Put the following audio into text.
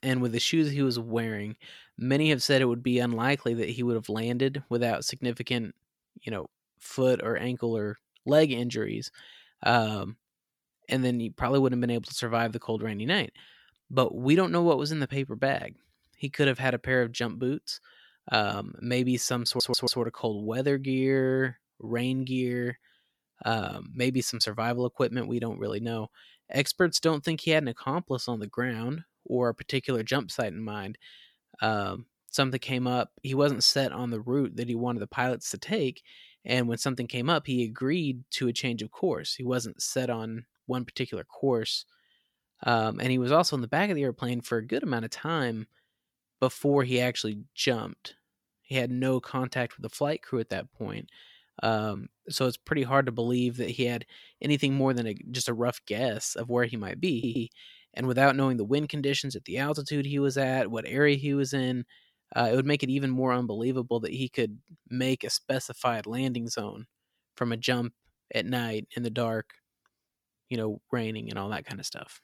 and with the shoes that he was wearing many have said it would be unlikely that he would have landed without significant you know foot or ankle or leg injuries um and then he probably wouldn't have been able to survive the cold rainy night but we don't know what was in the paper bag. He could have had a pair of jump boots, um, maybe some sort of cold weather gear, rain gear, um, maybe some survival equipment. We don't really know. Experts don't think he had an accomplice on the ground or a particular jump site in mind. Um, something came up, he wasn't set on the route that he wanted the pilots to take. And when something came up, he agreed to a change of course. He wasn't set on one particular course. Um, and he was also in the back of the airplane for a good amount of time before he actually jumped. He had no contact with the flight crew at that point. Um, so it's pretty hard to believe that he had anything more than a, just a rough guess of where he might be. And without knowing the wind conditions at the altitude he was at, what area he was in, uh, it would make it even more unbelievable that he could make a specified landing zone from a jump at night in the dark, you know, raining and all that kind of stuff